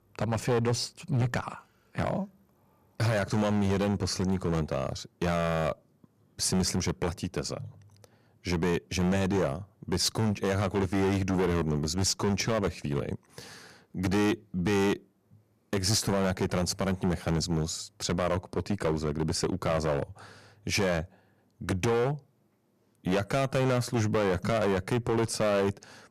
ta mafie je dost něká, jo? já jak tu mám jeden poslední komentář. Já si myslím, že platíte za že by že média by skončil, jakákoliv jejich důvěryhodnost by skončila ve chvíli, kdy by existoval nějaký transparentní mechanismus, třeba rok po té kauze, kdyby se ukázalo, že kdo, jaká tajná služba, jaká, jaký policajt,